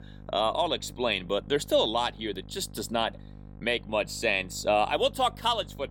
I'll explain, but there's still a lot here that just does not make much sense. Uh, I will talk college